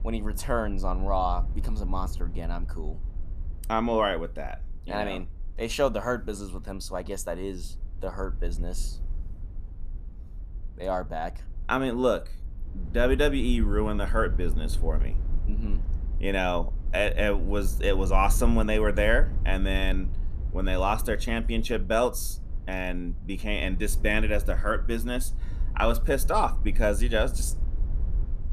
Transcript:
when he returns on Raw, becomes a monster again, I'm cool. I'm all right with that. And I mean, they showed the hurt business with him. So I guess that is the hurt business. They are back. I mean, look, WWE ruined the hurt business for me. Mm hmm you know it, it was it was awesome when they were there and then when they lost their championship belts and became and disbanded as the Hurt Business i was pissed off because you know it just